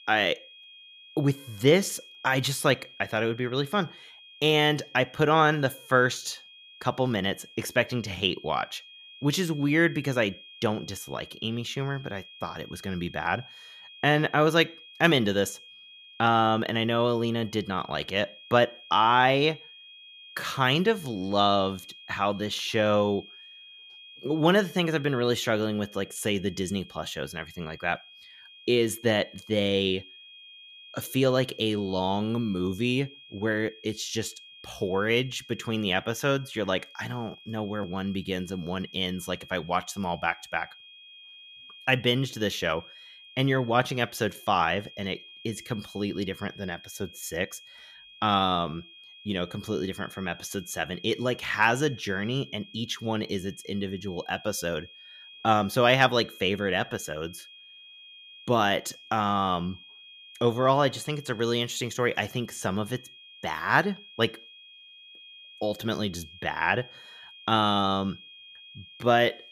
i with this i just like i thought it would be really fun and i put on the first Couple minutes expecting to hate watch, which is weird because I don't dislike Amy Schumer, but I thought it was going to be bad. And I was like, I'm into this. Um, and I know Alina did not like it, but I kind of loved how this show. One of the things I've been really struggling with, like, say, the Disney Plus shows and everything like that, is that they feel like a long movie where it's just porridge between the episodes you're like i don't know where one begins and one ends like if i watch them all back to back i binged this show and you're watching episode five and it is completely different than episode six um you know completely different from episode seven it like has a journey and each one is its individual episode um so i have like favorite episodes but um overall i just think it's a really interesting story i think some of it's bad like ultimately just bad um but